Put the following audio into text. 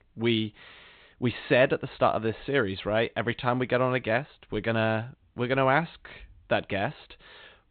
We we said at the start of this series, right? Every time we get on a guest, we're gonna we're gonna ask that guest